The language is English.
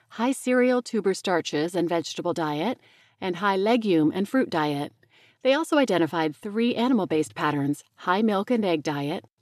high cereal tuber starches and vegetable diet, and high legume and fruit diet. They also identified three animal based patterns high milk and egg diet,